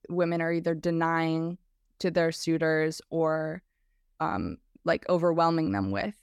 women are either denying to their suitors or um, like overwhelming them with.